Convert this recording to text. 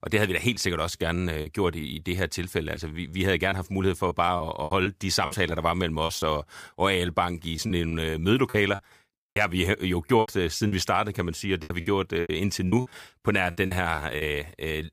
og det havde vi da helt sikkert også gerne gjort i det her tilfælde. Altså, vi havde gerne haft mulighed for bare at holde de samtaler, der var mellem os og AL Bank i sådan en mødelokaler. Det har vi jo gjort, siden vi startede, kan man sige, og det har vi gjort indtil nu på nær den her